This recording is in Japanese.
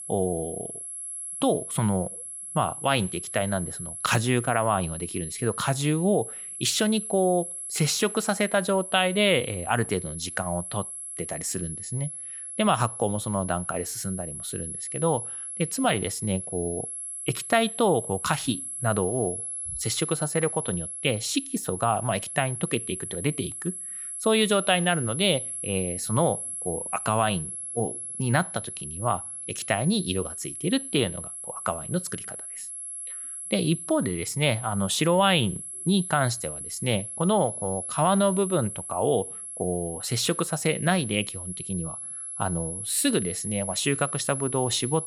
を、と、その、まあワインって液体なんでその果汁からワインはできるんですけど、果汁を一緒にこう接触させた状態である程度の時間をとってたりするんですね。で、まあ、発酵もその段階で進んだりもするんですけど、でつまりですね、こう液体と火肥などを接触させることによって色素がまあ液体に溶けていくというか出ていく、そういう状態になるので、えー、そのこう赤ワインをになった時には液体に色がついているっていうのがこう赤ワインの作り方です。で、一方でですね、あの白ワイン、に関してはですね、この皮の部分とかを接触させないで、基本的には、あのすぐですね、収穫したブドウを絞